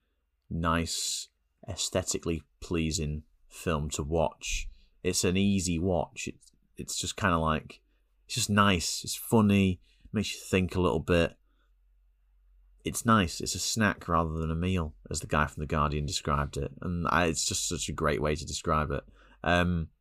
nice aesthetically pleasing film to watch it's an easy watch it's, it's just kind of like it's just nice it's funny makes you think a little bit it's nice it's a snack rather than a meal as the guy from the guardian described it and I, it's just such a great way to describe it um